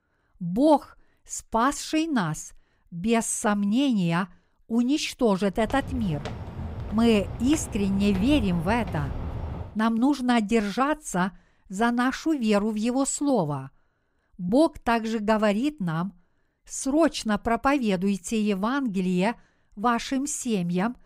Бог, спасший нас, без сомнения уничтожит этот мир. Мы искренне верим в это. Нам нужно держаться за нашу веру в Его Слово. Бог также говорит нам, срочно проповедуйте Евангелие вашим семьям